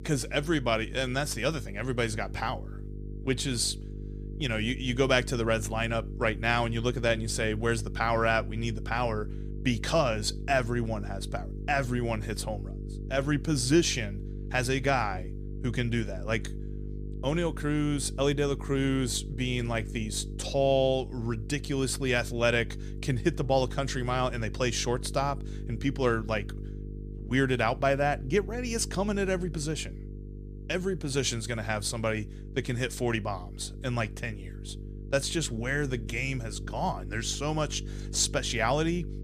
cuz everybody and that's the other thing everybody's got power which is you know you, you go back to the reds lineup right now and you look at that and you say where's the power at we need the power because everyone has power. Everyone hits home runs. Every position has a guy who can do that. Like O'Neill Cruz, Ellie De La Cruz being like these tall, ridiculously athletic, can hit the ball a country mile and they play shortstop and people are like weirded out by that. Get ready. It's coming at every position. Every position is going to have somebody that can hit 40 bombs in like 10 years. That's just where the game has gone. There's so much speciality